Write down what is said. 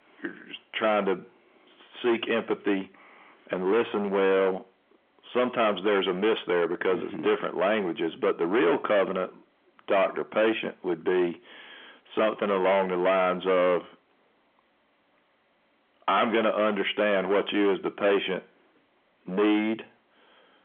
trying to seek empathy and listen well, sometimes there's a miss there because mm-hmm. it's different languages, but the real covenant. Doctor-patient would be something along the lines of: I'm going to understand what you as the patient need.